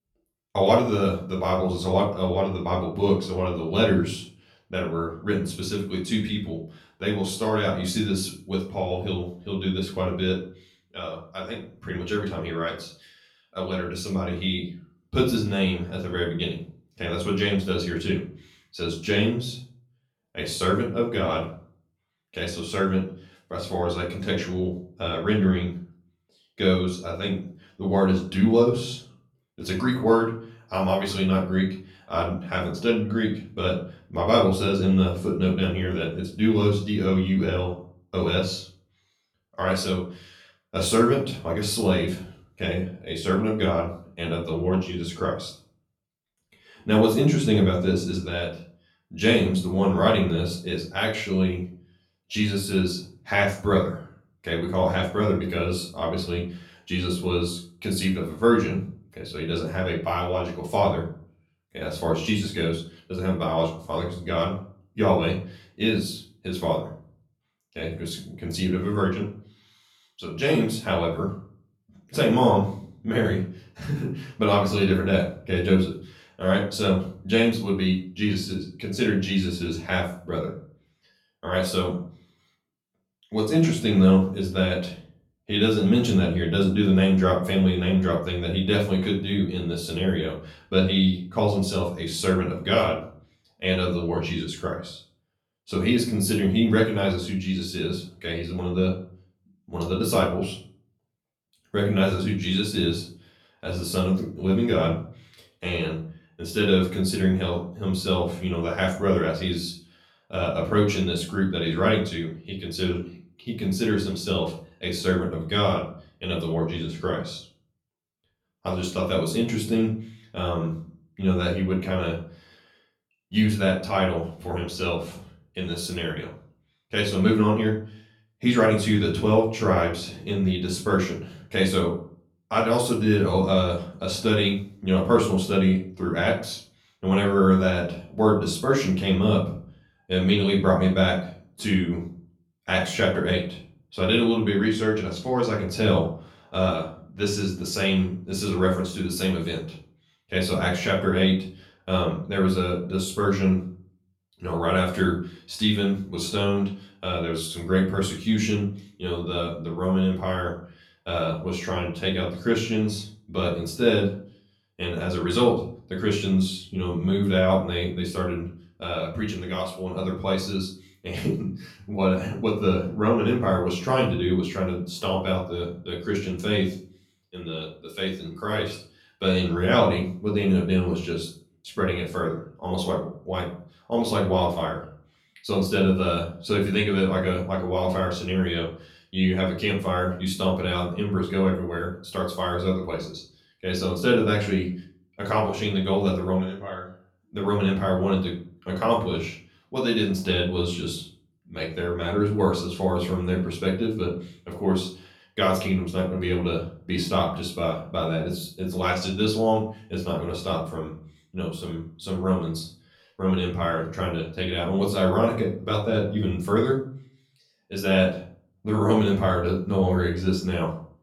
a lot of the the Bibles, it's a lot a lot of the Bible books, a lot of the letters that were written specifically to people, they will start out. You see this with Paul. He'll he'll do this quite a bit. Uh, I think pretty much every time he writes a letter to somebody, he puts his name at the very beginning. Okay, and that's what James does here too. He says James, a servant of God. Okay, so, servant, as far as like contextual uh, rendering goes, I think the word is doulos. It's a Greek word. I'm obviously not Greek. I haven't studied Greek, but my Bible says in the footnote down here that it's doulos, D O U L O S. All right, so a servant, like a slave, okay, a servant of God and of the Lord Jesus Christ. Now, what's interesting about this is that James, the one writing this, is actually. Jesus's half brother. Okay, we call it half brother because obviously Jesus was conceived of a virgin. Okay, so he doesn't have a biological father. Okay, as far as Jesus goes, doesn't have a biological father because God Yahweh is his father. Okay, because conceived of a virgin. So James, however, same mom Mary, but obviously a different dad. Okay, Joseph. All right, so James would be Jesus considered Jesus's half brother. All right, so. What's interesting though is that he doesn't mention that here he doesn't do the name drop family name drop thing that he definitely could do in this scenario but he calls himself a servant of God and of the Lord Jesus Christ. So he is considering he recognizes who Jesus is, okay? He's one of the one of the disciples. Recognizes who Jesus is as the son of the living God and instead of considering himself, you know, the half brother as he's uh, Approaching this group that he's writing to, he considers he considers himself a servant of God and of the Lord Jesus Christ. I just thought that was interesting. Um, you know that he would kind of use that title for himself in this scenario. Okay, so moving on here, he's writing to the twelve tribes in the dispersion. Okay, so I also did a, a study, you know, a personal study through Acts, and whenever that word dispersion came up. It immediately brought me back to Acts chapter eight, so I did a little bit of research, and as far as I can tell, uh, this is the same. This is a reference to the same event. Okay, so Acts chapter eight, um, there was a dispersion. You know, right after Stephen was stoned, uh, there was some great persecution. You know, the the Roman Empire uh, was trying to take out the Christians, but instead, and as a result, the Christians, you know, moved out and they they started. Uh, preaching the gospel in other places, and what what the Roman Empire was trying to do was trying to stomp out the the Christian faith, and the, the faith in Christ. But in reality, what they ended up doing was just spreading it further, almost like white, like, almost like wildfire. So instead of uh, so if you think of it like a like a wildfire scenario, you have a campfire, you stomp it out, and embers go everywhere, It starts fires other places. Okay, so instead of actually accomplishing the goal that the Roman Empire the Roman Empire wanted to accomplish, what they did instead was just make their matters worse as far as from their perspective. But of course, God's kingdom is not going to be able to be stopped just by, by that. It's, it's lasted this long. It's not going to stop from, you know, some, some Romans, Roman empire trying to take it out. And what's ironic about that even further is that the Roman empire no longer exists now.